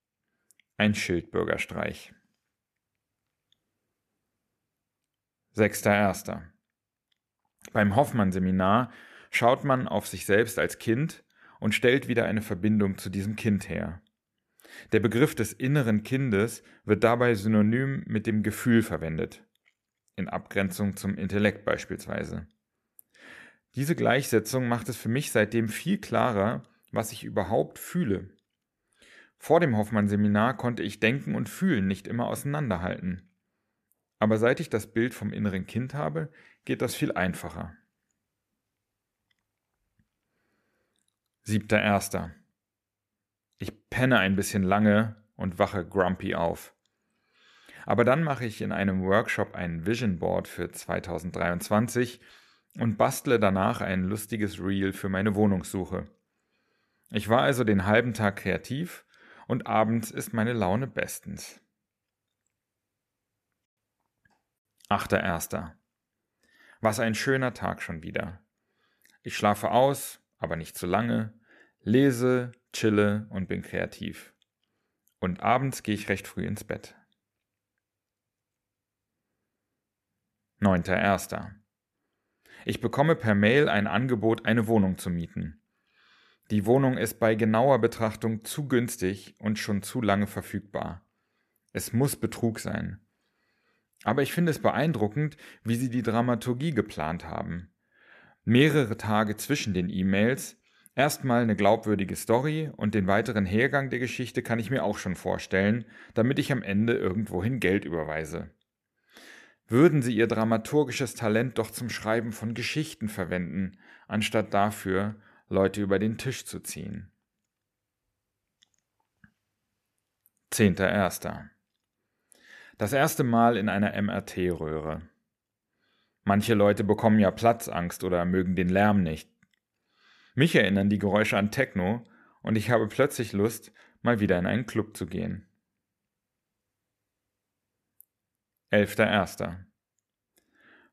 Ein Schildbürgerstreich. Sechster Erster. Beim Hoffmann Seminar schaut man auf sich selbst als Kind und stellt wieder eine Verbindung zu diesem Kind her. Der Begriff des inneren Kindes wird dabei synonym mit dem Gefühl verwendet. In Abgrenzung zum Intellekt beispielsweise. Diese Gleichsetzung macht es für mich seitdem viel klarer, was ich überhaupt fühle. Vor dem Hoffmann Seminar konnte ich Denken und Fühlen nicht immer auseinanderhalten. Aber seit ich das Bild vom inneren Kind habe, geht das viel einfacher. 7.1. Ich penne ein bisschen lange und wache grumpy auf. Aber dann mache ich in einem Workshop ein Vision Board für 2023 und bastle danach ein lustiges Reel für meine Wohnungssuche. Ich war also den halben Tag kreativ, und abends ist meine Laune bestens. 8.1. Was ein schöner Tag schon wieder. Ich schlafe aus, aber nicht zu so lange, lese, chille und bin kreativ. Und abends gehe ich recht früh ins Bett. 9.1. Ich bekomme per Mail ein Angebot, eine Wohnung zu mieten. Die Wohnung ist bei genauer Betrachtung zu günstig und schon zu lange verfügbar. Es muss Betrug sein. Aber ich finde es beeindruckend, wie Sie die Dramaturgie geplant haben. Mehrere Tage zwischen den E-Mails, erstmal eine glaubwürdige Story und den weiteren Hergang der Geschichte kann ich mir auch schon vorstellen, damit ich am Ende irgendwohin Geld überweise. Würden Sie Ihr dramaturgisches Talent doch zum Schreiben von Geschichten verwenden, anstatt dafür, Leute über den Tisch zu ziehen. Zehnter Erster. Das erste Mal in einer MRT-Röhre. Manche Leute bekommen ja Platzangst oder mögen den Lärm nicht. Mich erinnern die Geräusche an Techno und ich habe plötzlich Lust, mal wieder in einen Club zu gehen. Elfter Erster.